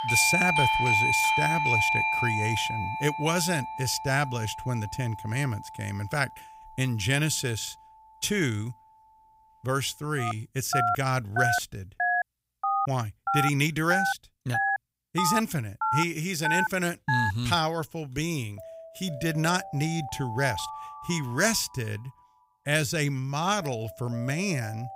The Sabbath was established at creation. It wasn't established when the Ten Commandments came. In fact, in Genesis 2, verse 3, it said God rested. Why? Did he need to rest? He's infinite. He he's an infinite mm-hmm. powerful being. He did not need to rest. He rested as a model for man